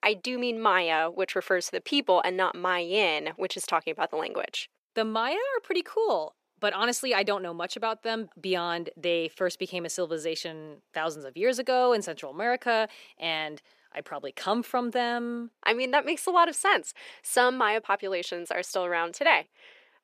I do mean Maya, which refers to the people, and not Mayan, which is talking about the language. The Maya are pretty cool. But honestly, I don't know much about them beyond they first became a civilization thousands of years ago in Central America. And I probably come from them. I mean, that makes a lot of sense. Some Maya populations are still around today.